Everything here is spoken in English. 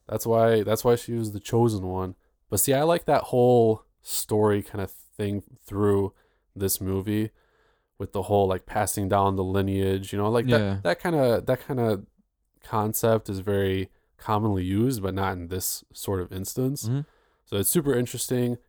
That's why that's why she was the chosen one. But see, I like that whole story kind of thing through this movie with the whole like passing down the lineage, you know? Like that yeah. that kind of that kind of concept is very commonly used but not in this sort of instance. Mm-hmm. So it's super interesting